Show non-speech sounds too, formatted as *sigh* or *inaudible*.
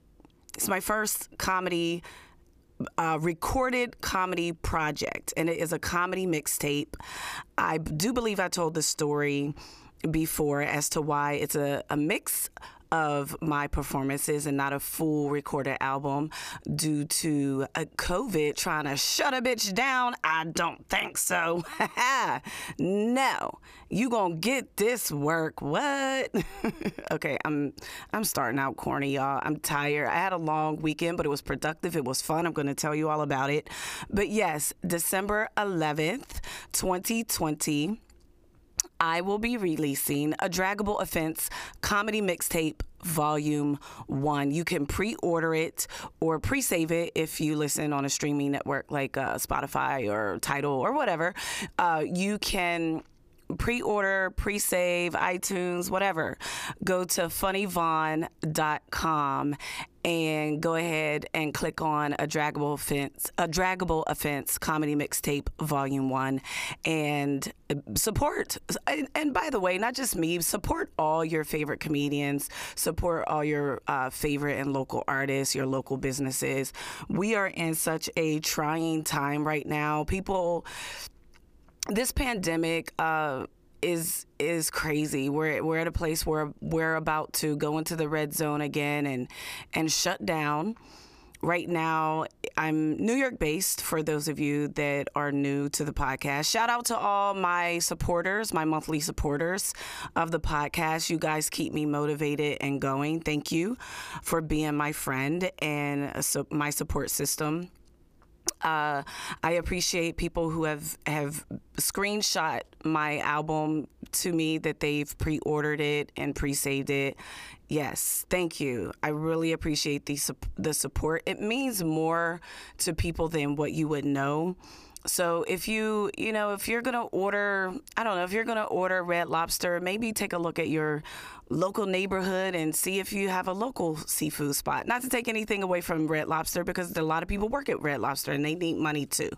it's my first comedy uh, recorded comedy project and it is a comedy mixtape i do believe i told the story before as to why it's a, a mix of my performances and not a full recorded album due to a covid trying to shut a bitch down i don't think so *laughs* no you gonna get this work what *laughs* okay i'm i'm starting out corny y'all i'm tired i had a long weekend but it was productive it was fun i'm gonna tell you all about it but yes december 11th 2020 i will be releasing a draggable offense comedy mixtape volume one you can pre-order it or pre-save it if you listen on a streaming network like uh, spotify or tidal or whatever uh, you can Pre-order, pre-save, iTunes, whatever. Go to funnyvon.com and go ahead and click on a draggable offense, a draggable offense comedy mixtape volume one. And support and by the way, not just me, support all your favorite comedians, support all your uh, favorite and local artists, your local businesses. We are in such a trying time right now. People this pandemic uh, is is crazy. We're we're at a place where we're about to go into the red zone again and and shut down. Right now, I'm New York based. For those of you that are new to the podcast, shout out to all my supporters, my monthly supporters of the podcast. You guys keep me motivated and going. Thank you for being my friend and my support system. Uh, I appreciate people who have have screenshot my album to me that they've pre ordered it and pre saved it. Yes, thank you. I really appreciate the the support. It means more to people than what you would know. So if you you know if you're gonna order I don't know if you're gonna order Red Lobster maybe take a look at your. Local neighborhood and see if you have a local seafood spot. Not to take anything away from red lobster because a lot of people work at red lobster and they need money too.